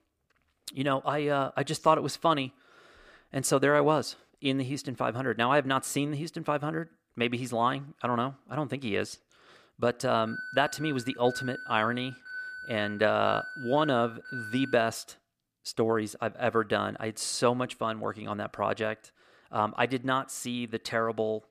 You know, I uh I just thought it was funny. And so there I was in the Houston 500. Now, I have not seen the Houston 500. Maybe he's lying. I don't know. I don't think he is. But um that to me was the ultimate irony and uh one of the best stories I've ever done. I had so much fun working on that project. Um I did not see the terrible